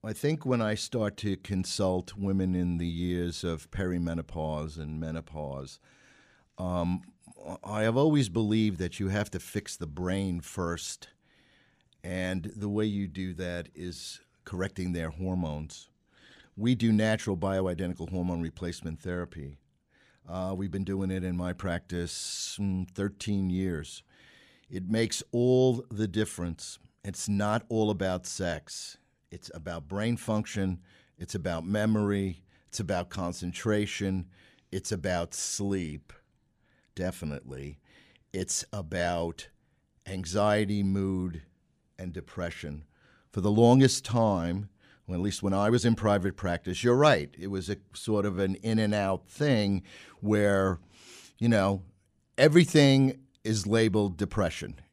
I think when I start to consult women in the years of perimenopause and menopause, um, I have always believed that you have to fix the brain first. And the way you do that is correcting their hormones. We do natural bioidentical hormone replacement therapy. Uh, we've been doing it in my practice mm, 13 years. It makes all the difference. It's not all about sex, it's about brain function, it's about memory, it's about concentration, it's about sleep definitely it's about anxiety mood and depression for the longest time well, at least when i was in private practice you're right it was a sort of an in and out thing where you know everything is labeled depression